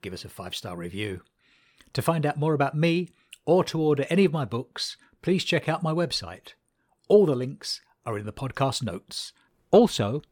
give us a five star review. To find out more about me or to order any of my books, please check out my website. All the links are in the podcast notes. Also,